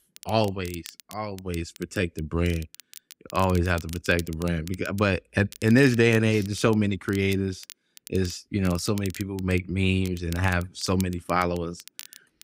always always protect the brand. You always have to protect the brand because, but at, in this day and age, there's so many creators. Is you know, so many people make memes and have so many followers.